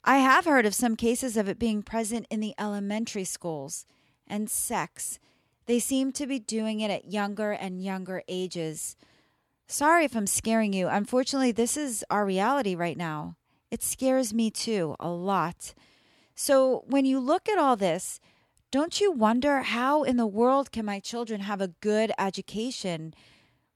I have heard of some cases of it being present in the elementary schools and sex. They seem to be doing it at younger and younger ages. Sorry if I'm scaring you. Unfortunately, this is our reality right now. It scares me too, a lot. So, when you look at all this, don't you wonder how in the world can my children have a good education?